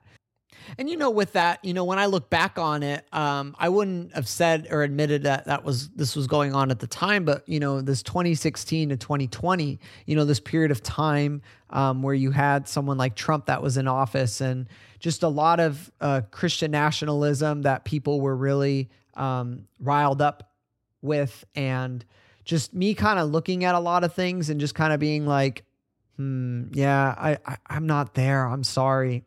And you know, with that, you know, when I look back on it, um, I wouldn't have said or admitted that that was this was going on at the time. But you know, this 2016 to 2020, you know, this period of time um, where you had someone like Trump that was in office, and just a lot of uh, Christian nationalism that people were really um, riled up with, and just me kind of looking at a lot of things and just kind of being like, "Hmm, yeah, I, I, I'm not there. I'm sorry."